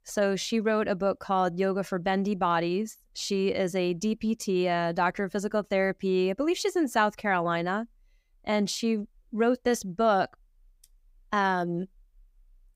So she wrote a book called Yoga for Bendy Bodies. She is a DPT, a Doctor of Physical Therapy. I believe she's in South Carolina, and she wrote this book, um,